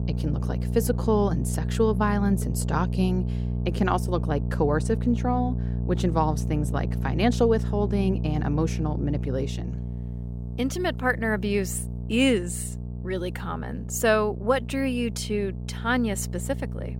It can look like physical and sexual violence and stalking. It can also look like coercive control, which involves things like financial withholding and emotional manipulation. Intimate partner abuse is. Really common. So, what drew you to Tanya specifically?